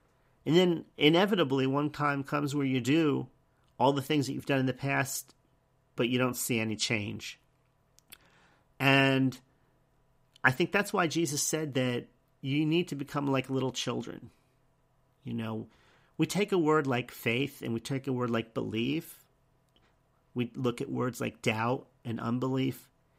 And then inevitably, one time comes where you do all the things that you've done in the past, but you don't see any change. And I think that's why Jesus said that you need to become like little children. You know, we take a word like faith and we take a word like belief, we look at words like doubt and unbelief.